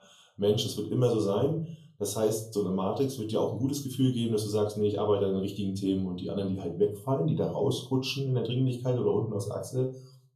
Mensch. Das wird immer so sein. Das heißt, so eine Matrix wird dir auch ein gutes Gefühl geben, dass du sagst, nee, ich arbeite an den richtigen Themen und die anderen, die halt wegfallen, die da rausrutschen in der Dringlichkeit oder unten aus der Achse.